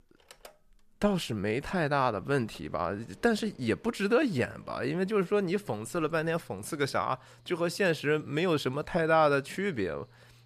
倒是没太大的问题吧，但是也不值得演吧，因为就是说你讽刺了半天，讽刺个啥？就和现实没有什么太大的区别